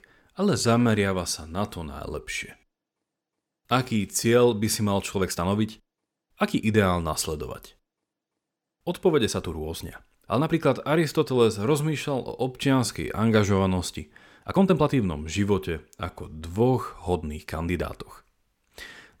ale zameriava sa na to najlepšie. Aký cieľ by si mal človek stanoviť? Aký ideál nasledovať? Odpovede sa tu rôzne, ale napríklad Aristoteles rozmýšľal o občianskej angažovanosti a kontemplatívnom živote ako dvoch hodných kandidátoch.